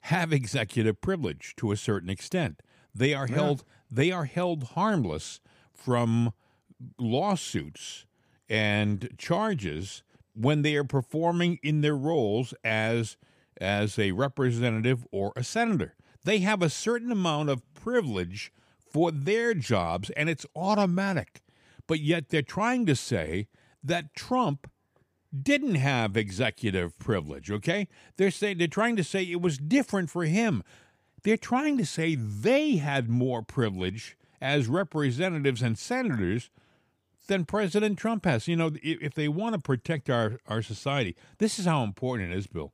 have executive privilege to a certain extent. They are yeah. held they are held harmless from lawsuits and charges when they are performing in their roles as, as a representative or a senator. They have a certain amount of privilege for their jobs and it's automatic but yet they're trying to say that trump didn't have executive privilege okay they're saying they're trying to say it was different for him they're trying to say they had more privilege as representatives and senators than president trump has you know if they want to protect our, our society this is how important it is bill